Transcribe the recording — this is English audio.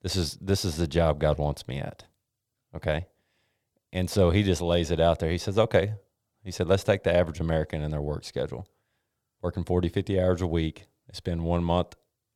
this is, this is the job God wants me at. Okay. And so he just lays it out there. He says, okay. He said, let's take the average American and their work schedule. Working 40, 50 hours a week. I spend one month